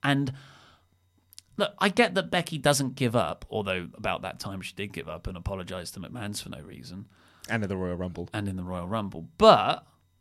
And look, I get that Becky doesn't give up, although about that time she did give up and apologise to McMahons for no reason. And in the Royal Rumble. And in the Royal Rumble. But